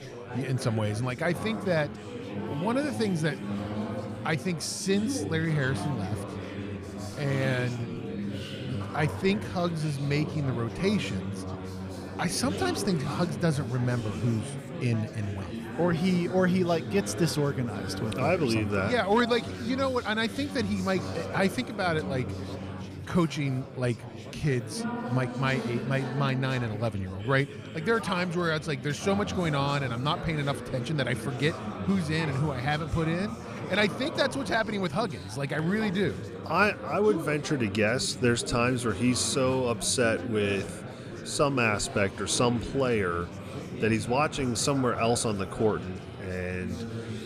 in some ways and like i think that one of the things that i think since larry harrison left and i think hugs is making the rotations I sometimes think Hugs doesn't remember who's in and when, or he, or he like gets disorganized with. I or believe something. that. Yeah, or like you know what, and I think that he might. I think about it like coaching like kids, like my, my eight, my my nine and eleven year old, right? Like there are times where it's like there's so much going on, and I'm not paying enough attention that I forget who's in and who I haven't put in, and I think that's what's happening with Huggins. Like I really do. I I would venture to guess there's times where he's so upset with some aspect or some player that he's watching somewhere else on the court and, and